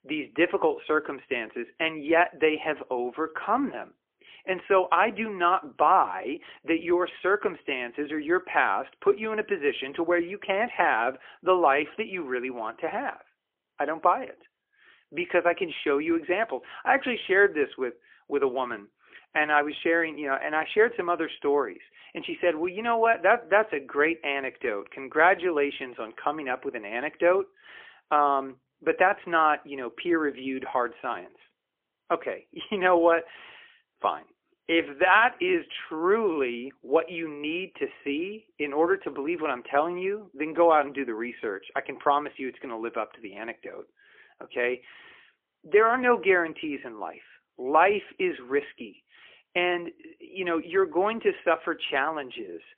these difficult circumstances and yet they have overcome them. And so I do not buy that your circumstances or your past put you in a position to where you can't have the life that you really want to have. I don't buy it, because I can show you examples. I actually shared this with, with a woman, and I was sharing, you know, and I shared some other stories. And she said, "Well, you know what? That that's a great anecdote. Congratulations on coming up with an anecdote. Um, but that's not, you know, peer-reviewed hard science." Okay, you know what? Fine. If that is truly what you need to see in order to believe what I'm telling you, then go out and do the research. I can promise you it's going to live up to the anecdote. Okay. There are no guarantees in life. Life is risky. And, you know, you're going to suffer challenges.